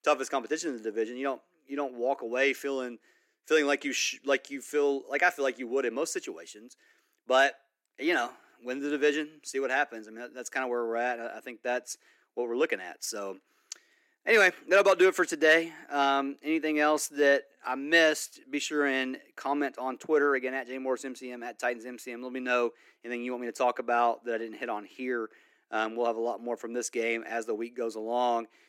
toughest competition in the division. You don't you don't walk away feeling feeling like you sh- like you feel like I feel like you would in most situations. But you know, win the division, see what happens. I mean, that's kind of where we're at. I think that's what we're looking at. So. Anyway, that about do it for today. Um, anything else that I missed? Be sure and comment on Twitter again at Jay Morris MCM at Titans MCM. Let me know anything you want me to talk about that I didn't hit on here. Um, we'll have a lot more from this game as the week goes along,